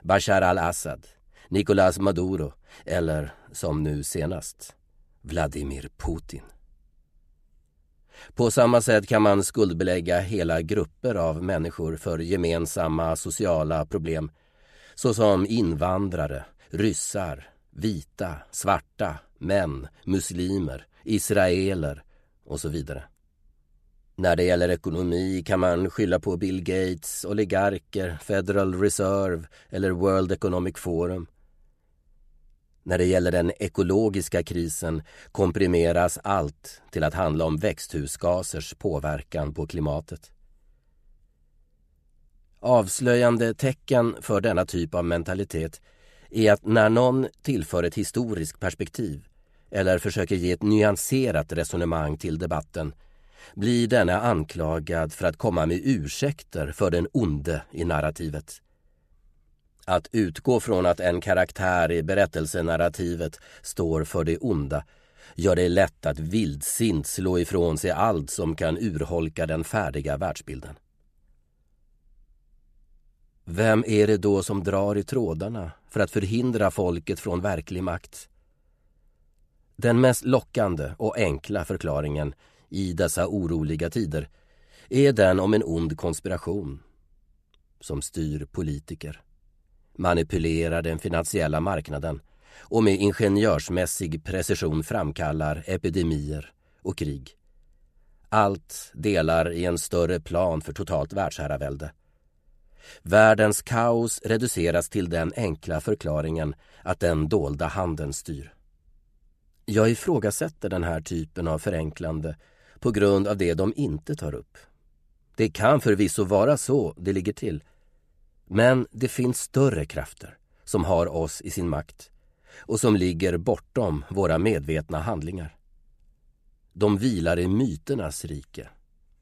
Bashar al-Assad, Nicolás Maduro eller, som nu senast, Vladimir Putin. På samma sätt kan man skuldbelägga hela grupper av människor för gemensamma sociala problem, såsom invandrare Ryssar, vita, svarta, män, muslimer, israeler och så vidare. När det gäller ekonomi kan man skylla på Bill Gates, oligarker federal reserve eller World Economic Forum. När det gäller den ekologiska krisen komprimeras allt till att handla om växthusgasers påverkan på klimatet. Avslöjande tecken för denna typ av mentalitet är att när någon tillför ett historiskt perspektiv eller försöker ge ett nyanserat resonemang till debatten blir denna anklagad för att komma med ursäkter för den onde i narrativet. Att utgå från att en karaktär i berättelsenarrativet står för det onda gör det lätt att vildsint slå ifrån sig allt som kan urholka den färdiga världsbilden. Vem är det då som drar i trådarna för att förhindra folket från verklig makt? Den mest lockande och enkla förklaringen i dessa oroliga tider är den om en ond konspiration som styr politiker manipulerar den finansiella marknaden och med ingenjörsmässig precision framkallar epidemier och krig. Allt delar i en större plan för totalt världsherravälde Världens kaos reduceras till den enkla förklaringen att den dolda handen styr. Jag ifrågasätter den här typen av förenklande på grund av det de inte tar upp. Det kan förvisso vara så det ligger till. Men det finns större krafter som har oss i sin makt och som ligger bortom våra medvetna handlingar. De vilar i myternas rike